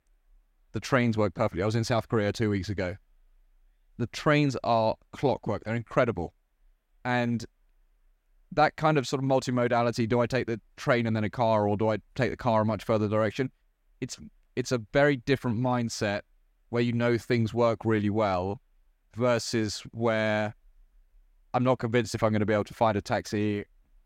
the trains work perfectly, I was in South Korea two weeks ago. The trains are clockwork, they're incredible. And that kind of sort of multimodality do I take the train and then a car, or do I take the car a much further direction? It's it's a very different mindset where you know things work really well, versus where I'm not convinced if I'm going to be able to find a taxi.